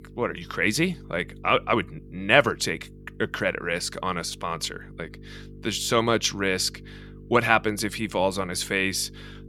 what are you crazy? Like I, I would never take a credit risk on a sponsor. like there's so much risk. What happens if he falls on his face?